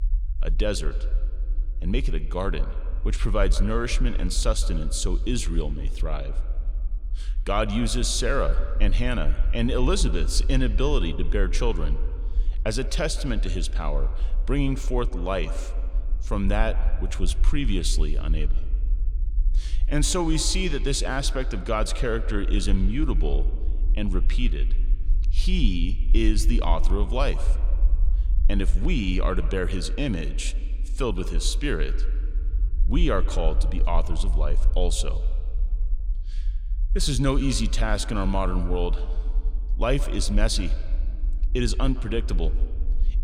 a desert, and make it a garden, which provides nourishment and sustenance so Israel may thrive. God uses Sarah and Hannah and Elizabeth's inability to bear children as a testament to his power, bringing forth life from that which was previously unable. And so we see that this aspect of God's character is immutable and repeated. He is the author of life. And if we are to bear his image, filled with his spirit, we are called to be authors of life also. This is no easy task in our modern world. Life is messy, it is unpredictable,